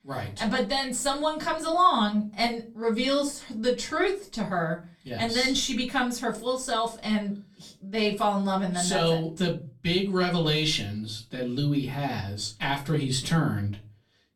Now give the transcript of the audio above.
Right. But then someone comes along and reveals the truth to her. Yes. And then she becomes her full self, and they fall in love. And then so that's it. the Big revelations that Louis has after he's turned